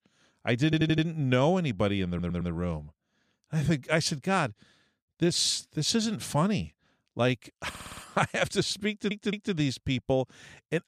I didn't know anybody in the room. I, think, I said, God, this, this isn't funny. Like I have to speak to these people and